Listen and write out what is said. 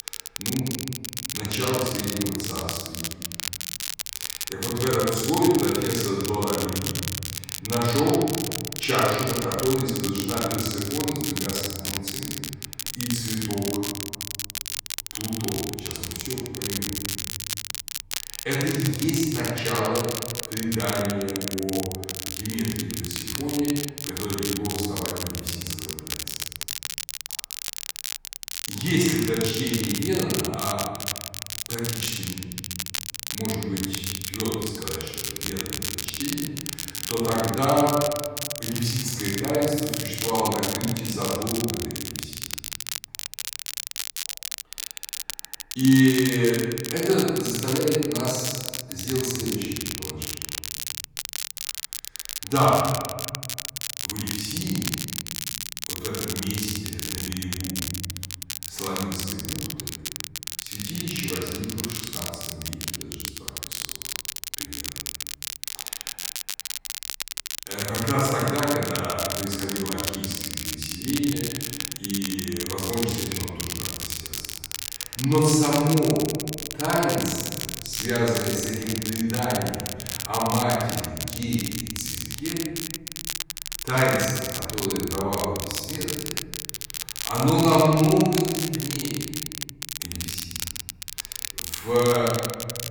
ну, начало Среднего Царства Египта. Так вот, в этом слое профессор Дора Леви нашел чашу, на которой изображена Персефона с двумя спутницами и цветок Плутона. Сейчас мы все поймем. Это и есть начало предания о Диметрии Персифоне, которое легло в основании Левсинского таинства если прочтение верно, а практически может быть твердо сказать, что это верное прочтение, то тогда элевсинское таинство существовало на Крите задолго до Элевсина. И это заставляет нас сделать следующее предположение. Да, в Элевсине, вот в этом месте на берегу Соломинской бухты, святилище возникло в XVI веке до Рождества Христова примерно, как раз тогда, когда происходило Ахейское переселение, и, возможно, с этим оно тоже как-то связано. Но само таинство, связанное с этим преданием о матери, деве и цветке, таинство, которое давало бессмертие, оно намного древнее элевсина. В